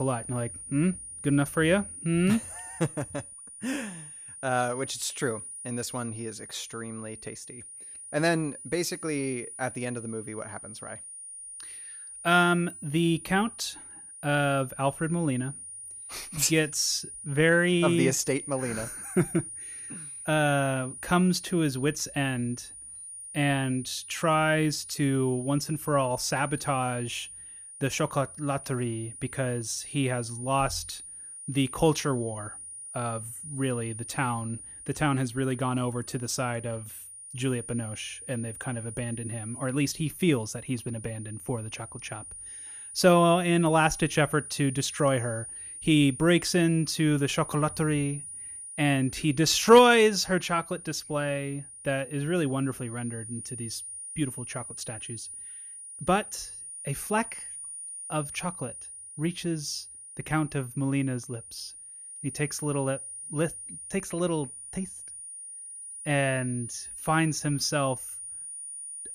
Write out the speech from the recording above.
and you're like hmm, good enough for you mm? uh, which it's true in this one he is extremely tasty and then basically at the end of the movie what happens right um the count of alfred molina Gets very. Of the estate Molina. uh, comes to his wits' end and tries to once and for all sabotage the Chocolaterie because he has lost the culture war of really the town. The town has really gone over to the side of Juliet Benoche, and they've kind of abandoned him, or at least he feels that he's been abandoned for the Chocolate Chop. So, in a last-ditch effort to destroy her, he breaks into the chocolaterie, and he destroys her chocolate display that is really wonderfully rendered into these beautiful chocolate statues. But a fleck of chocolate reaches the Count of Molina's lips. He takes a little lip, lift, takes a little taste, and finds himself